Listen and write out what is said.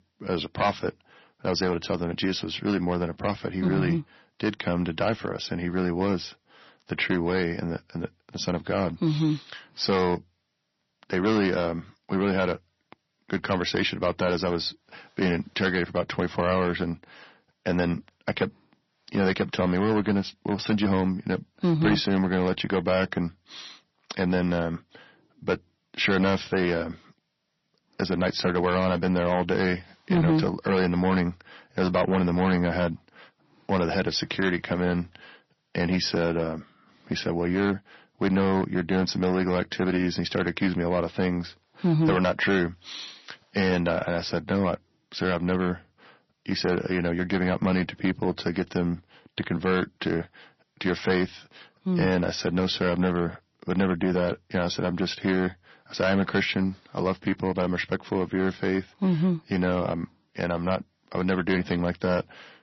as a prophet and I was able to tell them that Jesus was really more than a prophet he really mm-hmm. Did come to die for us, and he really was the true way and the, and the, the Son of God. Mm-hmm. So they really, um, we really had a good conversation about that. As I was being interrogated for about twenty four hours, and and then I kept, you know, they kept telling me, well, we're gonna, we'll send you home, you know, mm-hmm. pretty soon we're gonna let you go back, and and then, um, but sure enough, they uh, as the night started to wear on, I've been there all day, you mm-hmm. know, till early in the morning. It was about one in the morning. I had one of the head of security come in and he said um, he said well you're we know you're doing some illegal activities and he started accusing me of a lot of things mm-hmm. that were not true and uh, and I said no I, sir I've never he said you know you're giving up money to people to get them to convert to to your faith mm-hmm. and I said no sir I've never would never do that you know I said I'm just here I said I am a christian I love people but I'm respectful of your faith mm-hmm. you know I'm and I'm not I would never do anything like that